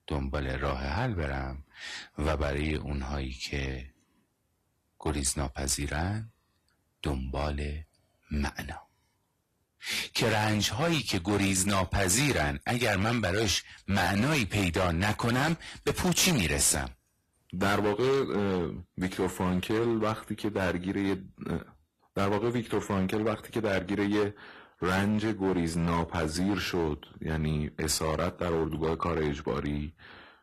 دنبال راه حل برم و برای اونهایی که گریز نپذیرن دنبال معنا که رنج هایی که گریز نپذیرن اگر من براش معنایی پیدا نکنم به پوچی میرسم در واقع ویکتور فرانکل وقتی که درگیره در واقع ویکتور فرانکل وقتی که درگیره رنج گریز ناپذیر شد یعنی اسارت در اردوگاه کار اجباری